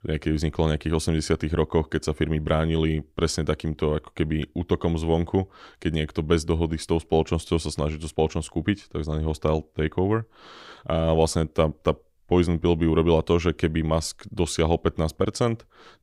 vzniklo v nejakých 80 rokoch, keď sa firmy bránili presne takýmto ako keby útokom zvonku, keď niekto bez dohody s tou spoločnosťou sa snaží tú so spoločnosť kúpiť, tzv. hostile takeover. A vlastne ta poison pill by urobila to, že keby Musk dosiahol